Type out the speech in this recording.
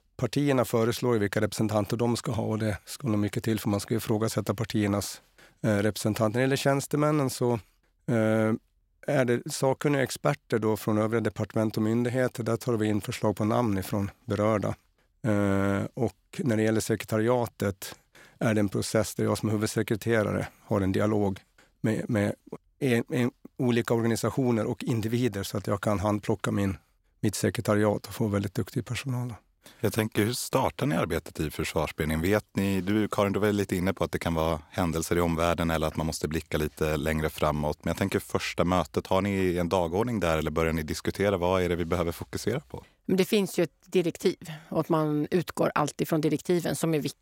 partierna föreslår ju vilka representanter de ska ha och det ska nog mycket till för man ska ju ifrågasätta partiernas uh, representanter. eller tjänstemännen så Uh, är det sakkunniga experter då från övriga departement och myndigheter, där tar vi in förslag på namn ifrån berörda. Uh, och när det gäller sekretariatet är det en process där jag som huvudsekreterare har en dialog med, med, med, med olika organisationer och individer så att jag kan handplocka min, mitt sekretariat och få väldigt duktig personal. Då. Jag tänker, hur startar ni arbetet i Försvarsberedningen? Du, du var lite inne på att det kan vara händelser i omvärlden eller att man måste blicka lite längre framåt. Men jag tänker, första mötet, Har ni en dagordning där eller börjar ni diskutera vad är det vi behöver fokusera på? Men det finns ju ett direktiv. Och att man utgår alltid från direktiven som i